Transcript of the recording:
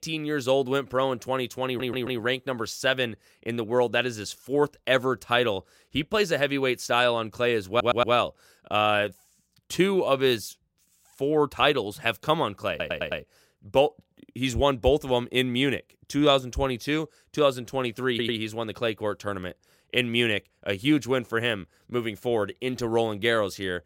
years old, went pro in 2020, ranked number seven in the world. That is his fourth ever title. He plays a heavyweight style on clay as well. Uh, two of his four titles have come on clay. Both. He's won both of them in Munich. 2022, 2023, he's won the Clay Court tournament in Munich, a huge win for him moving forward into Roland Garros here